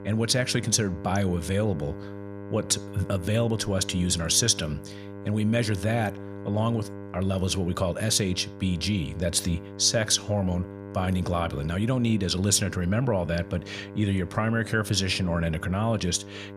and what's actually considered bioavailable, what's available to us to use in our system. And we measure that along with our levels of what we call SHBG. That's the sex hormone binding globulin. Now you don't need as a listener to remember all that, but either your primary care physician or an endocrinologist